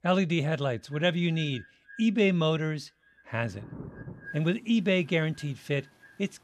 LED headlights, whatever you need, eBay Motors has it. And with eBay Guaranteed Fit, it's